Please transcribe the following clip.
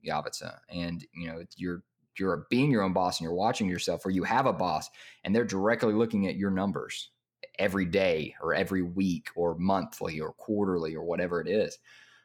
Yavitsa, and you know you're you're being your own boss and you're watching yourself, or you have a boss and they're directly looking at your numbers every day or every week or monthly or quarterly or whatever it is.